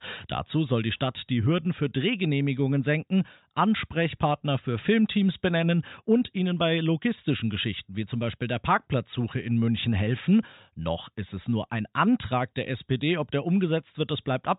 Dazu soll die Stadt die Hürden für Drehgenehmigungen senken, Ansprechpartner für Filmteams benennen und ihnen bei logistischen Geschichten wie zum Beispiel der Parkplatzsuche in München helfen. Noch ist es nur ein Antrag der SPD, ob der umgesetzt wird, das bleibt